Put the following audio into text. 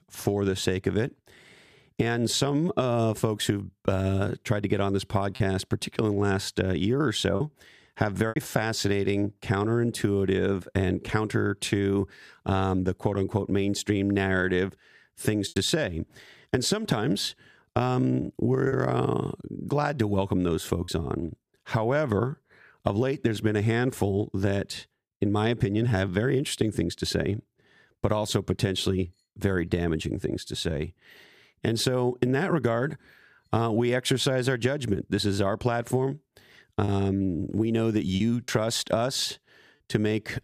for the sake of it. And some uh, folks who've uh, tried to get on this podcast, particularly in the last uh, year or so, have very fascinating, counterintuitive, and counter to um, the "quote unquote" mainstream narrative things to say, and sometimes. Um, we're uh, glad to welcome those folks on. However, of late, there's been a handful that, in my opinion, have very interesting things to say, but also potentially very damaging things to say. And so, in that regard, uh, we exercise our judgment. This is our platform. Um, we know that you trust us to make